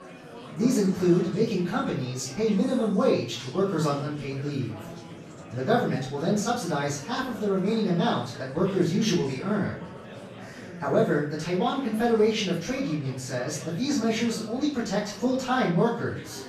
These include making companies pay minimum wage to workers on unpaid leave. The government will then subsidize half of the remaining amount that workers usually earn. However, the Taiwan Confederation of Trade Unions says that these measures only protect full time workers.